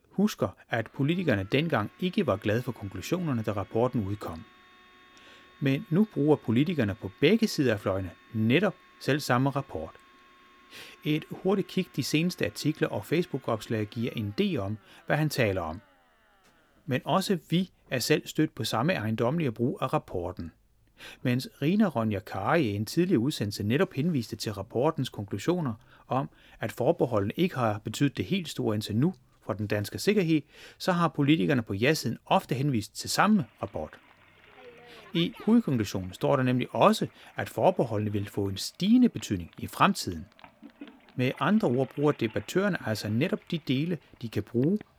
husker, at politikerne dengang ikke var glade for konklusionerne, da rapporten udkom men nu bruger politikerne på begge sider af fløjene netop selv samme rapport. Et hurtigt kig de seneste artikler og Facebook-opslag giver en idé om, hvad han taler om. Men også vi er selv stødt på samme ejendomlige brug af rapporten. Mens Rina Ronja Kari i en tidlig udsendelse netop henviste til rapportens konklusioner om, at forbeholden ikke har betydet det helt store indtil nu for den danske sikkerhed, så har politikerne på jasiden ofte henvist til samme rapport. I hovedkonklusionen står der nemlig også, at forbeholdene vil få en stigende betydning i fremtiden. Med andre ord bruger debatørerne altså netop de dele, de kan bruge,